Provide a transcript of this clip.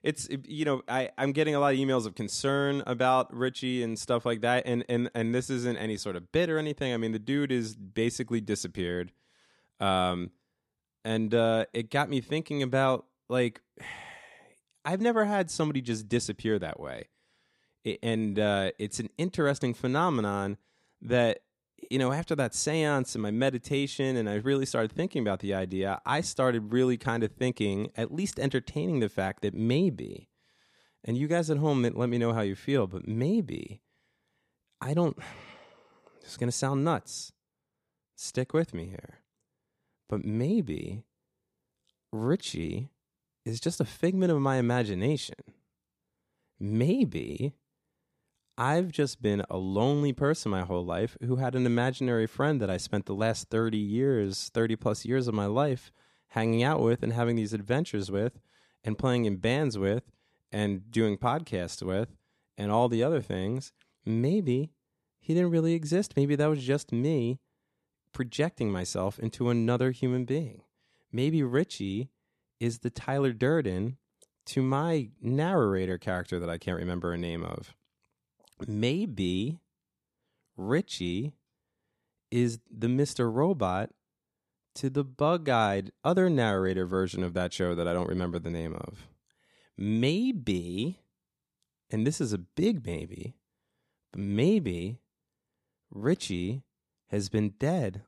it's you know, I I'm getting a lot of emails of concern about Richie and stuff like that, and and and this isn't any sort of bit or anything. I mean, the dude is basically disappeared. Um. And uh, it got me thinking about, like, I've never had somebody just disappear that way. And uh, it's an interesting phenomenon that, you know, after that seance and my meditation, and I really started thinking about the idea, I started really kind of thinking, at least entertaining the fact that maybe, and you guys at home, let me know how you feel, but maybe I don't, it's going to sound nuts. Stick with me here. But maybe Richie is just a figment of my imagination. Maybe I've just been a lonely person my whole life who had an imaginary friend that I spent the last 30 years, 30 plus years of my life hanging out with and having these adventures with and playing in bands with and doing podcasts with and all the other things. Maybe he didn't really exist. Maybe that was just me. Projecting myself into another human being. Maybe Richie is the Tyler Durden to my narrator character that I can't remember a name of. Maybe Richie is the Mr. Robot to the Bug Eyed other narrator version of that show that I don't remember the name of. Maybe, and this is a big maybe, but maybe Richie. Has been dead